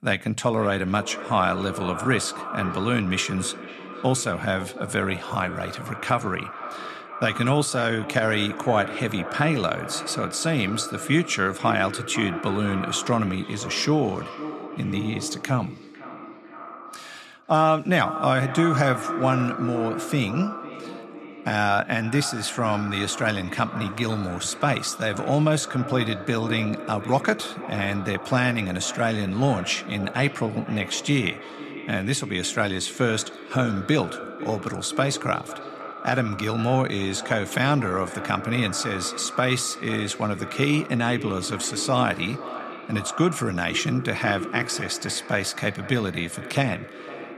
they can tolerate a much higher level of risk, and balloon missions also have a very high rate of recovery. They can also carry quite heavy payloads, so it seems the future of high altitude balloon astronomy is assured in the years to come. Uh, now, I do have one more thing, uh, and this is from the Australian company Gilmore Space. They've almost completed building a rocket, and they're planning an Australian launch in April next year. And this will be Australia's first home built orbital spacecraft. Adam Gilmore is co-founder of the company and says space is one of the key enablers of society, and it's good for a nation to have access to space capability if it can.